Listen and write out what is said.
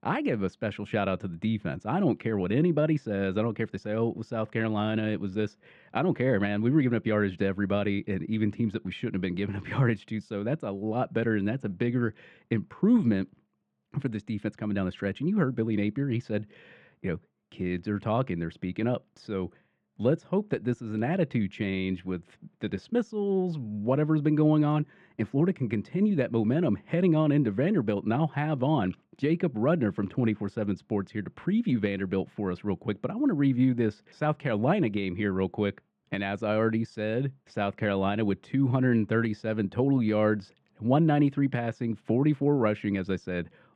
I give a special shout out to the defense. I don't care what anybody says. I don't care if they say, oh, it was South Carolina, it was this. I don't care, man. We were giving up yardage to everybody and even teams that we shouldn't have been giving up yardage to. So that's a lot better and that's a bigger improvement for this defense coming down the stretch. And you heard Billy Napier. He said, you know, kids are talking, they're speaking up. So let's hope that this is an attitude change with the dismissals whatever has been going on and florida can continue that momentum heading on into vanderbilt now have on jacob rudner from 24-7 sports here to preview vanderbilt for us real quick but i want to review this south carolina game here real quick and as i already said south carolina with 237 total yards 193 passing 44 rushing as i said